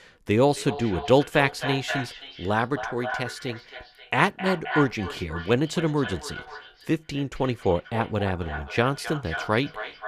They also do adult vaccinations, laboratory testing, at Med Urgent Care when it's an emergency, 1524 Atwood Avenue in Johnston, that's right,